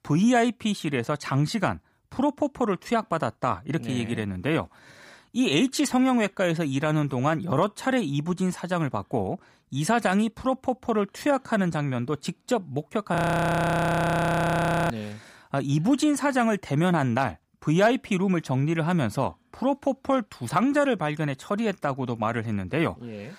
VIP실에서 장시간 프로포포를 투약받았다. 이렇게 네. 얘기를 했는데요. 이 H성형외과에서 일하는 동안 여러 차례 이부진 사장을 받고 이 사장이 프로포포를 투약하는 장면도 직접 목격한 네. 이부진 사장을 대면한 날, VIP 룸을 정리를 하면서 프로포폴 두 상자를 발견해 처리했다고도 말을 했는데요.